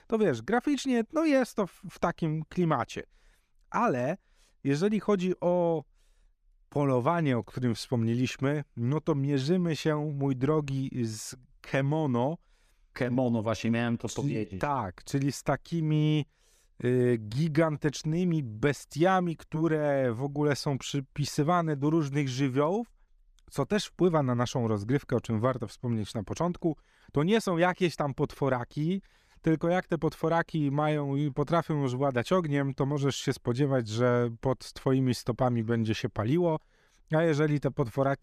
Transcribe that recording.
to wiesz graficznie no jest to w, w takim klimacie ale jeżeli chodzi o Polowanie, o którym wspomnieliśmy, no to mierzymy się, mój drogi, z kemono. Kemono, właśnie miałem to powiedzieć. Czyli, tak, czyli z takimi y, gigantycznymi bestiami, które w ogóle są przypisywane do różnych żywiołów, co też wpływa na naszą rozgrywkę, o czym warto wspomnieć na początku. To nie są jakieś tam potworaki. Tylko jak te potworaki mają i potrafią już władać ogniem, to możesz się spodziewać, że pod twoimi stopami będzie się paliło. A jeżeli te